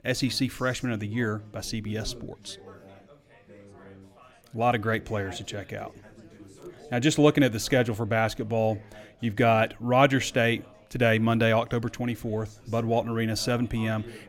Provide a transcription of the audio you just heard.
SEC Freshman of the Year by CBS Sports. A lot of great players to check out. Now just looking at the schedule for basketball, you've got Roger State today, Monday, October 24th, Bud Walton Arena, 7 p.m.,